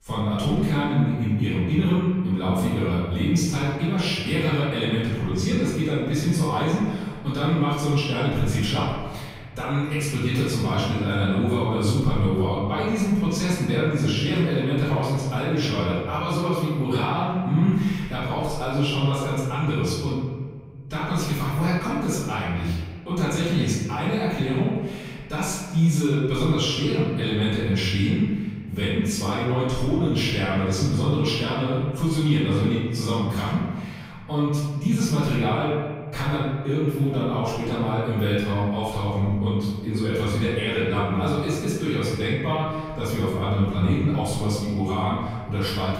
von Atomkernen in ihrem Inneren im Laufe ihrer Lebenszeit immer schwerere Elemente produzieren. Das geht dann ein bis bisschen zu Eisen und dann macht so ein Stern im Prinzip schlapp. Dann explodiert er zum Beispiel in einer Nova oder Supernova. Und bei diesen Prozessen werden diese schweren Elemente raus ins All geschleudert. Aber sowas wie Uran, da braucht es also schon was ganz anderes. Und da hat man sich gefragt, woher kommt das eigentlich? Und tatsächlich ist eine Erklärung, dass diese besonders schweren Elemente entstehen, wenn zwei Neutronensterne, das sind besondere Sterne, fusionieren, also wenn die zusammen krachen. Und dieses Material kann dann irgendwo dann auch später mal im Weltraum auftauchen und in so etwas wie der Erde landen. Also es ist durchaus denkbar, dass wir auf anderen Planeten auch sowas wie Uran oder